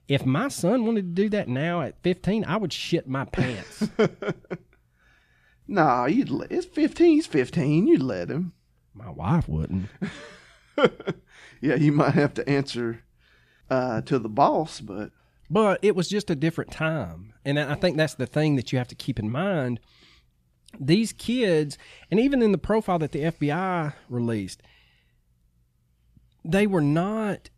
If my son wanted to do that now at 15, I would shit my pants. No, it's 15. He's 15. You'd let him. My wife wouldn't. yeah, you might have to answer uh, to the boss, but. But it was just a different time. And I think that's the thing that you have to keep in mind. These kids, and even in the profile that the FBI released, they were not